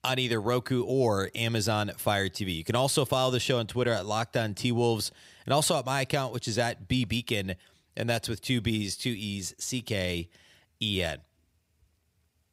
On either Roku or Amazon Fire TV. You can also follow the show on Twitter at Locked on T Wolves and also at my account, which is at B Beacon. And that's with two B's, two E's, CK, EN. All